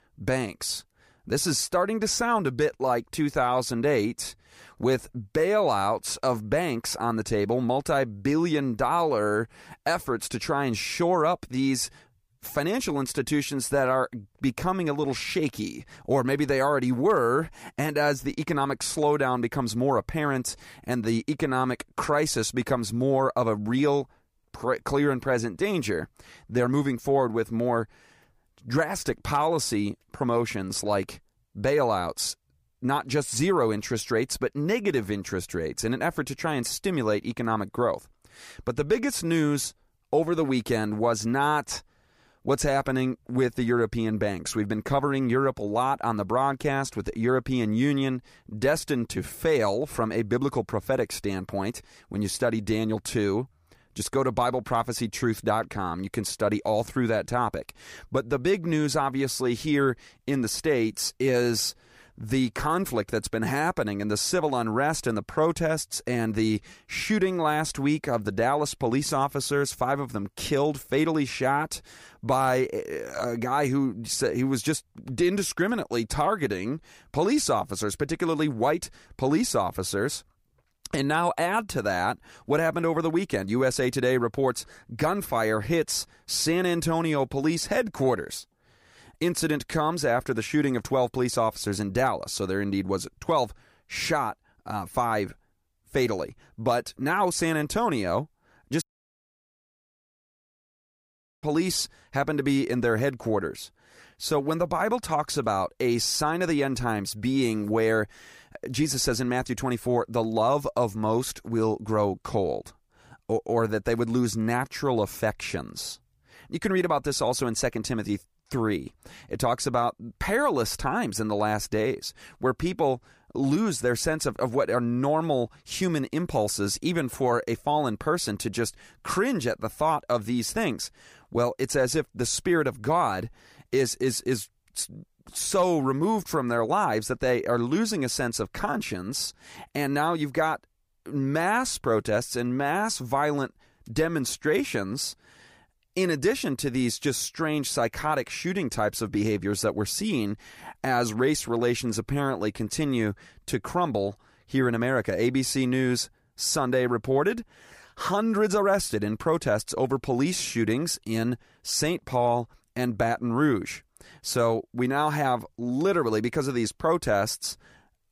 banks. This is starting to sound a bit like 2008 with bailouts of banks on the table, multi billion dollar efforts to try and shore up these financial institutions that are becoming a little shaky, or maybe they already were. And as the economic slowdown becomes more apparent and the economic crisis becomes more of a real, pre- clear, and present danger, they're moving forward with more. Drastic policy promotions like bailouts, not just zero interest rates, but negative interest rates in an effort to try and stimulate economic growth. But the biggest news over the weekend was not what's happening with the European banks. We've been covering Europe a lot on the broadcast with the European Union destined to fail from a biblical prophetic standpoint when you study Daniel 2 just go to bibleprophecytruth.com you can study all through that topic but the big news obviously here in the states is the conflict that's been happening and the civil unrest and the protests and the shooting last week of the dallas police officers five of them killed fatally shot by a guy who he was just indiscriminately targeting police officers particularly white police officers and now, add to that what happened over the weekend. USA Today reports gunfire hits San Antonio police headquarters. Incident comes after the shooting of 12 police officers in Dallas. So there indeed was 12 shot, uh, five fatally. But now, San Antonio, just, police happen to be in their headquarters. So when the Bible talks about a sign of the end times being where jesus says in matthew 24 the love of most will grow cold or, or that they would lose natural affections you can read about this also in 2 timothy 3 it talks about perilous times in the last days where people lose their sense of, of what are normal human impulses even for a fallen person to just cringe at the thought of these things well it's as if the spirit of god is is is so removed from their lives that they are losing a sense of conscience. And now you've got mass protests and mass violent demonstrations, in addition to these just strange psychotic shooting types of behaviors that we're seeing as race relations apparently continue to crumble here in America. ABC News Sunday reported hundreds arrested in protests over police shootings in St. Paul and Baton Rouge. So we now have literally, because of these protests,